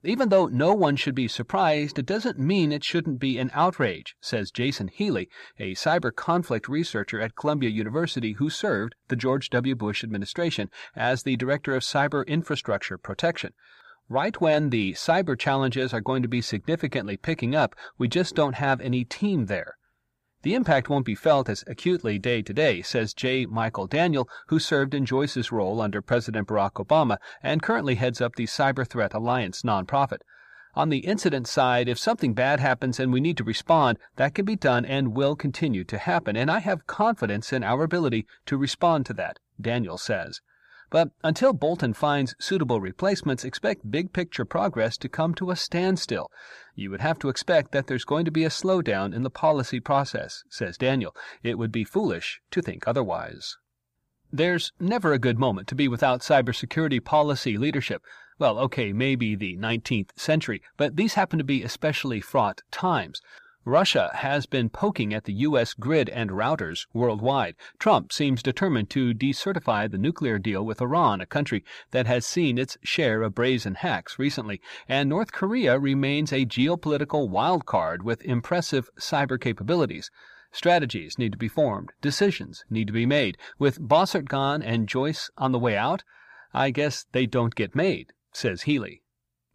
Even though no one should be surprised, it doesn't mean it shouldn't be an outrage, says Jason Healy, a cyber conflict researcher at Columbia University who served the George W. Bush administration as the director of cyber infrastructure protection. Right when the cyber challenges are going to be significantly picking up, we just don't have any team there. The impact won't be felt as acutely day to day, says J. Michael Daniel, who served in Joyce's role under President Barack Obama and currently heads up the Cyber Threat Alliance nonprofit. On the incident side, if something bad happens and we need to respond, that can be done and will continue to happen. And I have confidence in our ability to respond to that, Daniel says. But until Bolton finds suitable replacements, expect big picture progress to come to a standstill. You would have to expect that there's going to be a slowdown in the policy process, says Daniel. It would be foolish to think otherwise. There's never a good moment to be without cybersecurity policy leadership. Well, okay, maybe the 19th century, but these happen to be especially fraught times. Russia has been poking at the U.S. grid and routers worldwide. Trump seems determined to decertify the nuclear deal with Iran, a country that has seen its share of brazen hacks recently. And North Korea remains a geopolitical wildcard with impressive cyber capabilities. Strategies need to be formed. Decisions need to be made. With Bossert gone and Joyce on the way out? I guess they don't get made, says Healy.